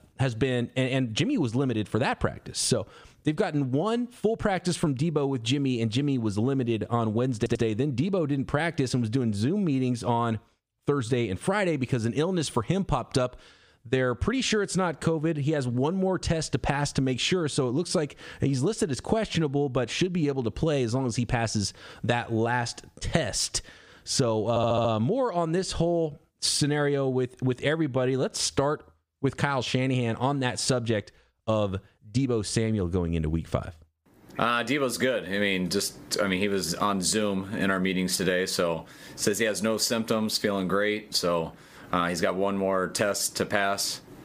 has been. And, and Jimmy was limited for that practice, so they've gotten one full practice from Debo with Jimmy, and Jimmy was limited on Wednesday. Then Debo didn't practice and was doing Zoom meetings on Thursday and Friday because an illness for him popped up. They're pretty sure it's not COVID. He has one more test to pass to make sure. So it looks like he's listed as questionable, but should be able to play as long as he passes that last test. So uh, more on this whole scenario with with everybody. Let's start with Kyle Shanahan on that subject of Debo Samuel going into week five. Uh, Debo's good. I mean, just I mean, he was on Zoom in our meetings today. So says he has no symptoms, feeling great. So uh, he's got one more test to pass.